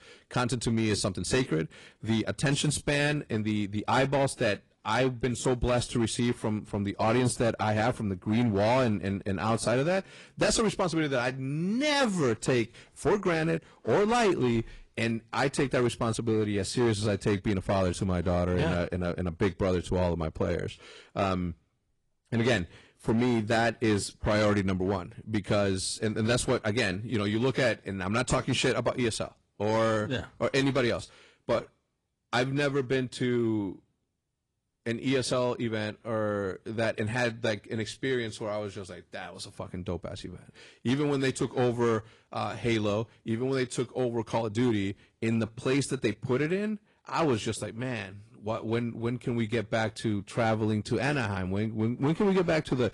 content to me is something sacred. The attention span and the the eyeballs that. I've been so blessed to receive from from the audience that I have from the Green Wall and, and, and outside of that, that's a responsibility that I'd never take for granted or lightly, and I take that responsibility as serious as I take being a father to my daughter yeah. and, a, and, a, and a big brother to all of my players. Um, and again, for me, that is priority number one because and, and that's what again you know you look at and I'm not talking shit about ESL or yeah. or anybody else, but I've never been to an ESL event or that, and had like an experience where I was just like, that was a fucking dope ass event. Even when they took over uh, Halo, even when they took over Call of Duty, in the place that they put it in, I was just like, man, what? When when can we get back to traveling to Anaheim? When when, when can we get back to the